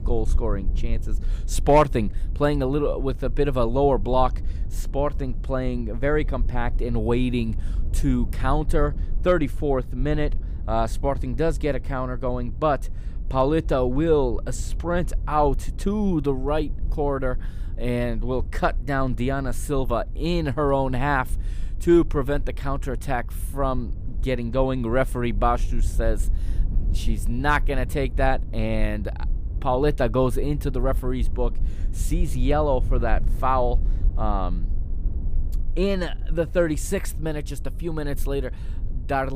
goal scoring chances. Sporting playing a little with a bit of a lower block. Sporting playing very compact and waiting to counter. Thirty fourth minute. Uh, Sporting does get a counter going, but. Paulita will sprint out to the right quarter and will cut down Diana Silva in her own half to prevent the counterattack from getting going. Referee Bashu says she's not gonna take that and Paulita goes into the referee's book, sees yellow for that foul. Um in the 36th minute just a few minutes later